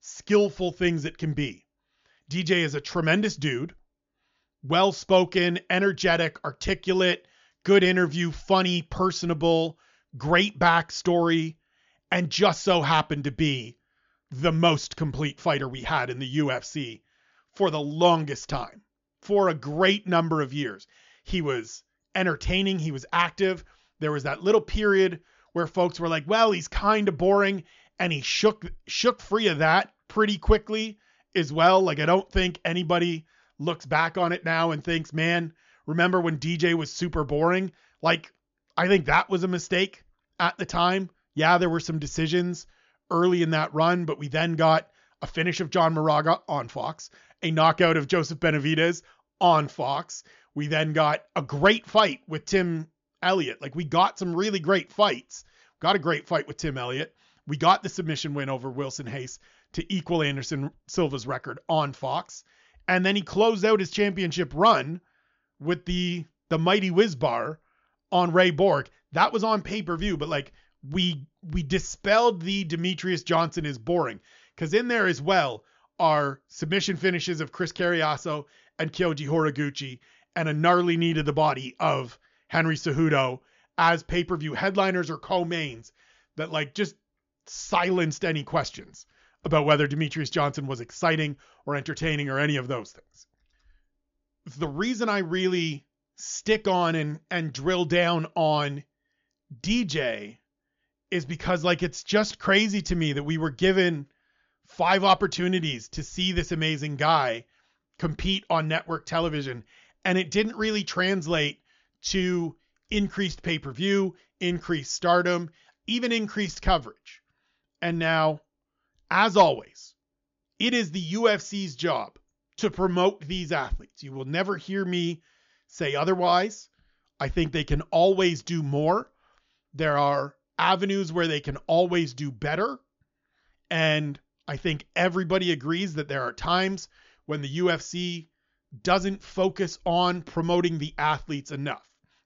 skillful things it can be. DJ is a tremendous dude, well spoken, energetic, articulate, good interview, funny, personable, great backstory, and just so happened to be the most complete fighter we had in the UFC for the longest time, for a great number of years. He was entertaining, he was active. There was that little period. Where folks were like, "Well, he's kind of boring," and he shook shook free of that pretty quickly as well. Like, I don't think anybody looks back on it now and thinks, "Man, remember when DJ was super boring?" Like, I think that was a mistake at the time. Yeah, there were some decisions early in that run, but we then got a finish of John Moraga on Fox, a knockout of Joseph Benavides on Fox. We then got a great fight with Tim. Elliot, like we got some really great fights. We got a great fight with Tim Elliott. We got the submission win over Wilson Hayes to equal Anderson Silva's record on Fox, and then he closed out his championship run with the the mighty whiz bar on Ray Borg, That was on pay per view, but like we we dispelled the Demetrius Johnson is boring because in there as well are submission finishes of Chris Kariato and Kyoji Horiguchi and a gnarly knee to the body of. Henry Cejudo as pay per view headliners or co mains that, like, just silenced any questions about whether Demetrius Johnson was exciting or entertaining or any of those things. The reason I really stick on and, and drill down on DJ is because, like, it's just crazy to me that we were given five opportunities to see this amazing guy compete on network television and it didn't really translate. To increased pay per view, increased stardom, even increased coverage. And now, as always, it is the UFC's job to promote these athletes. You will never hear me say otherwise. I think they can always do more. There are avenues where they can always do better. And I think everybody agrees that there are times when the UFC doesn't focus on promoting the athletes enough